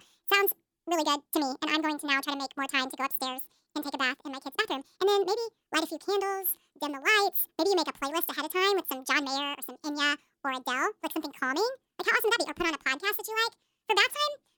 Sounds really good to me. And I'm going to now try to make more time to go upstairs and take a bath in my kids' bathroom and then maybe light a few candles, dim the lights. Maybe you make a playlist ahead of time with some John Mayer or some Enya or Adele, like something calming. Like how awesome would that be? Or put on a podcast that you like for bath time.